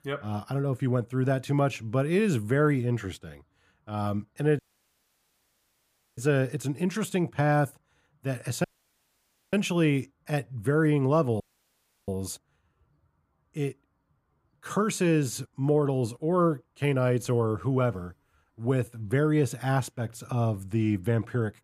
Yep. Uh, I don't know if you went through that too much, but it is very interesting. Um, and it's a it's an interesting path that essentially at varying levels, it curses mortals or canites or whoever with various aspects of the vampiric